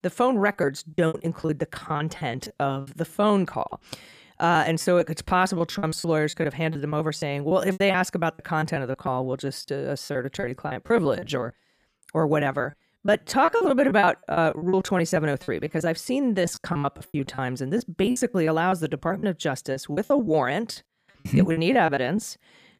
the phone records don't include the content of the phone call uh, and so it's possible trump's lawyers could have handed them over saying well if they ask about the content of the call we'll just assert attorney-client privilege or or whatever but talk a little bit about uh, Rule twenty seven oh three because I've seen this come up a few times, and this basically allows the Department of Justice, with a warrant, mm-hmm. it would need evidence,